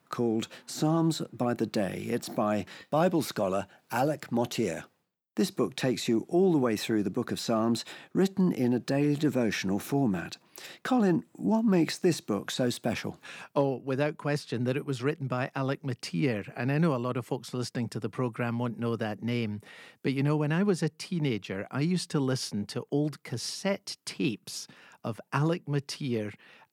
called Psalms by the Day. It's by Bible scholar Alec Mottier. This book takes you all the way through the book of Psalms, written in a daily devotional format colin what makes this book so special oh without question that it was written by alec matier and i know a lot of folks listening to the program won't know that name but you know when i was a teenager i used to listen to old cassette tapes of alec matier